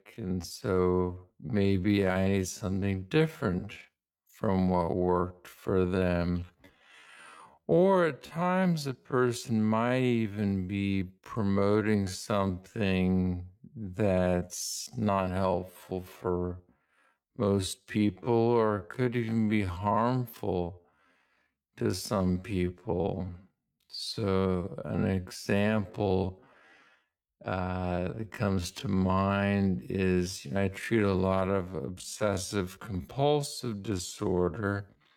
and so maybe i need something different from what worked for them or at times a person might even be promoting something that's not helpful for most people or it could even be harmful to some people so an example uh, that comes to mind is you know, i treat a lot of obsessive-compulsive disorder